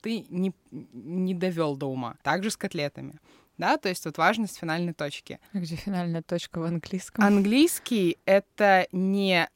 ты не, не довел до ума. Также с котлетами. Да, то есть вот важность финальной точки. А где финальная точка в английском? Английский это не